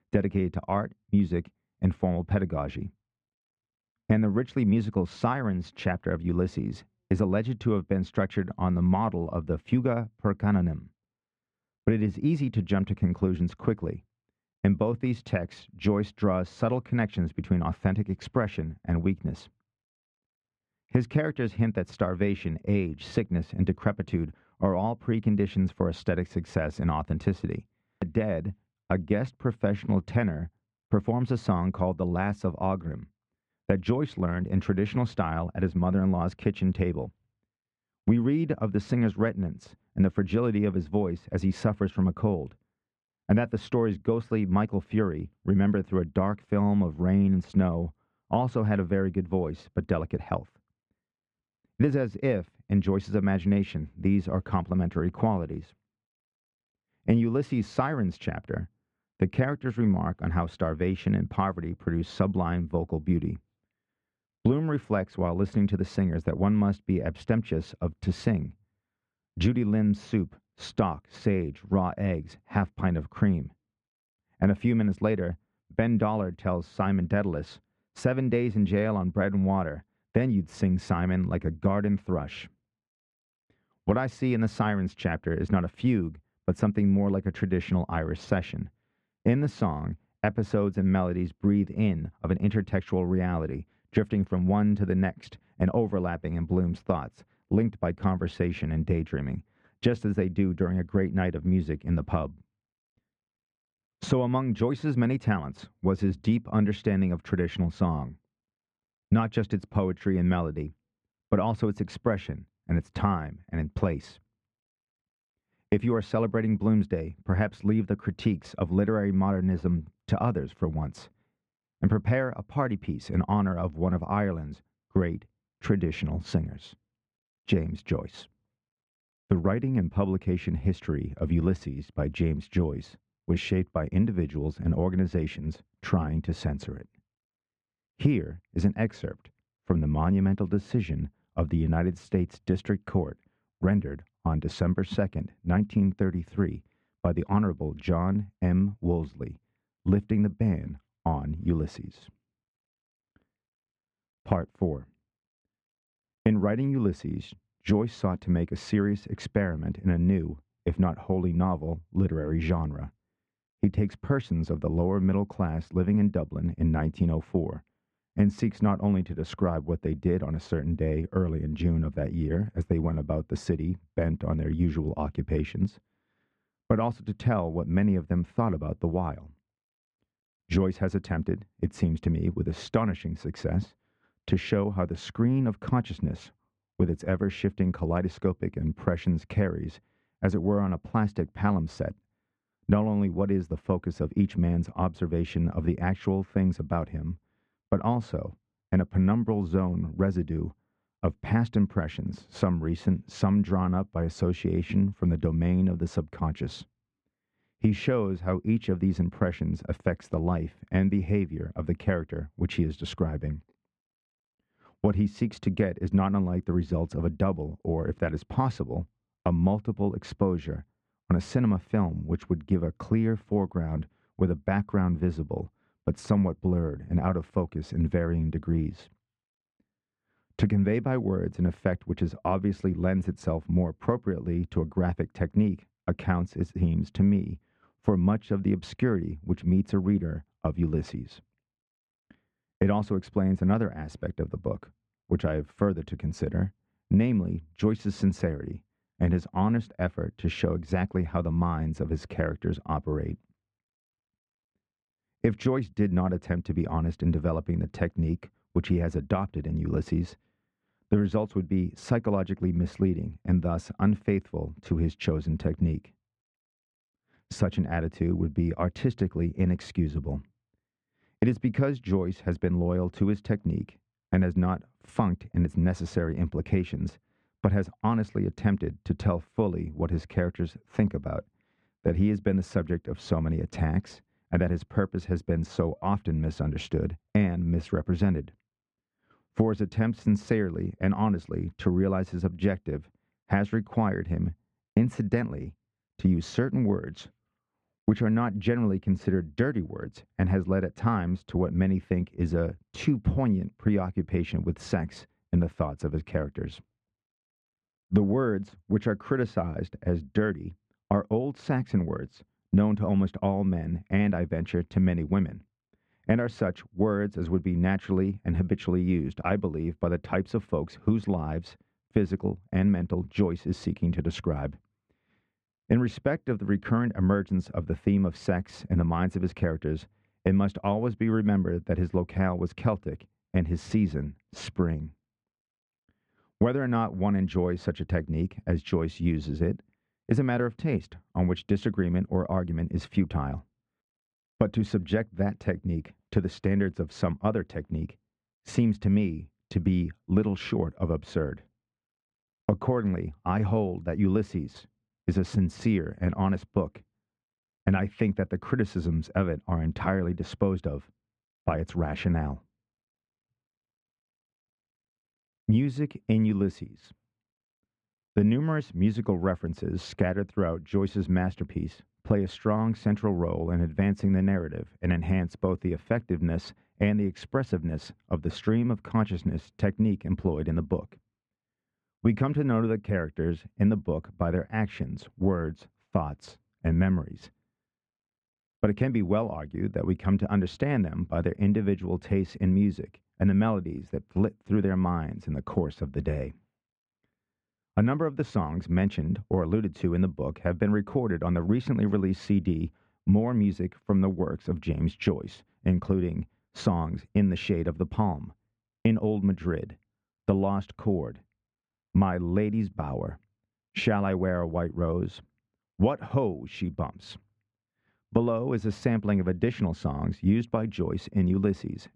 dedicated to art music and formal pedagogy and the richly musical sirens chapter of ulysses is alleged to have been structured on the model of the fuga per but it is easy to jump to conclusions quickly in both these texts, Joyce draws subtle connections between authentic expression and weakness. His characters hint that starvation, age, sickness, and decrepitude are all preconditions for aesthetic success and authenticity. The Dead, a guest professional tenor, performs a song called The Lass of Aghrim that Joyce learned in traditional style at his mother-in-law's kitchen table. We read of the singer's retinence and the fragility of his voice as he suffers from a cold. And that the story's ghostly Michael Fury, remembered through a dark film of rain and snow, also had a very good voice but delicate health. It is as if, in Joyce's imagination, these are complementary qualities. In Ulysses' Sirens chapter, the character's remark on how starvation and poverty produce sublime vocal beauty. Bloom reflects while listening to the singers that one must be abstemious of to sing. Judy Lynn's soup stock, sage, raw eggs, half pint of cream. And a few minutes later, Ben Dollard tells Simon Dedalus, Seven days in jail on bread and water, then you'd sing Simon like a garden thrush. What I see in the Sirens chapter is not a fugue, but something more like a traditional Irish session. In the song, episodes and melodies breathe in of an intertextual reality, drifting from one to the next, and overlapping in Bloom's thoughts, linked by conversation and daydreaming just as they do during a great night of music in the pub so among joyce's many talents was his deep understanding of traditional song not just its poetry and melody but also its expression and its time and in place if you are celebrating bloomsday perhaps leave the critiques of literary modernism to others for once and prepare a party piece in honor of one of ireland's great traditional singers james joyce the writing and publication history of Ulysses by James Joyce was shaped by individuals and organizations trying to censor it. Here is an excerpt from the monumental decision of the United States District Court, rendered on December 2, 1933, by the Honorable John M. Wolseley, lifting the ban on Ulysses. Part 4. In writing Ulysses, Joyce sought to make a serious experiment in a new, if not wholly novel, literary genre. He takes persons of the lower middle class living in Dublin in 1904 and seeks not only to describe what they did on a certain day early in June of that year as they went about the city bent on their usual occupations, but also to tell what many of them thought about the while. Joyce has attempted, it seems to me, with astonishing success, to show how the screen of consciousness. With its ever shifting kaleidoscopic impressions, carries, as it were on a plastic palimpsest, not only what is the focus of each man's observation of the actual things about him, but also, in a penumbral zone residue, of past impressions, some recent, some drawn up by association from the domain of the subconscious. He shows how each of these impressions affects the life and behavior of the character which he is describing. What he seeks to get is not unlike the results of a double, or if that is possible, a multiple exposure on a cinema film, which would give a clear foreground with a background visible, but somewhat blurred and out of focus in varying degrees. To convey by words an effect which is obviously lends itself more appropriately to a graphic technique accounts, it seems to me, for much of the obscurity which meets a reader of Ulysses. It also explains another aspect of the book, which I have further to consider namely, Joyce's sincerity and his honest effort to show exactly how the minds of his characters operate. If Joyce did not attempt to be honest in developing the technique which he has adopted in Ulysses, the results would be psychologically misleading and thus unfaithful to his chosen technique. Such an attitude would be artistically inexcusable. It is because Joyce has been loyal to his technique and has not funked in its necessary implications, but has honestly attempted to tell fully what his characters think about, that he has been the subject of so many attacks, and that his purpose has been so often misunderstood and misrepresented. For his attempt sincerely and honestly to realize his objective has required him, incidentally, to use certain words. Which are not generally considered dirty words, and has led at times to what many think is a too poignant preoccupation with sex in the thoughts of his characters. The words which are criticized as dirty are old Saxon words, known to almost all men, and I venture to many women, and are such words as would be naturally and habitually used, I believe, by the types of folks whose lives, physical and mental, Joyce is seeking to describe. In respect of the recurrent emergence of the theme of sex in the minds of his characters, it must always be remembered that his locale was Celtic and his season, spring. Whether or not one enjoys such a technique as Joyce uses it is a matter of taste on which disagreement or argument is futile. But to subject that technique to the standards of some other technique seems to me to be little short of absurd. Accordingly, I hold that Ulysses, is a sincere and honest book, and I think that the criticisms of it are entirely disposed of by its rationale. Music in Ulysses. The numerous musical references scattered throughout Joyce's masterpiece play a strong central role in advancing the narrative and enhance both the effectiveness and the expressiveness of the stream of consciousness technique employed in the book. We come to know the characters in the book by their actions, words, thoughts, and memories. But it can be well argued that we come to understand them by their individual tastes in music and the melodies that flit through their minds in the course of the day. A number of the songs mentioned or alluded to in the book have been recorded on the recently released CD, More Music from the Works of James Joyce, including songs In the Shade of the Palm, In Old Madrid, The Lost Chord, my lady's bower shall i wear a white rose what ho she bumps below is a sampling of additional songs used by joyce in ulysses